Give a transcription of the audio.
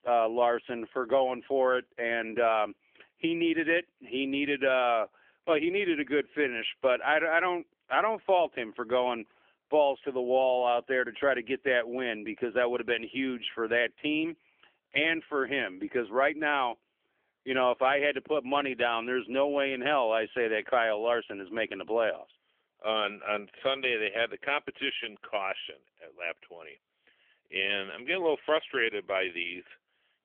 uh, Larson for going for it, and um, he needed it. He needed a uh, well. He needed a good finish, but I, I don't. I don't fault him for going balls to the wall out there to try to get that win because that would have been huge for that team and for him. Because right now, you know, if I had to put money down, there's no way in hell I say that Kyle Larson is making the playoffs. On on Sunday, they had the competition caution at lap twenty. And I'm getting a little frustrated by these,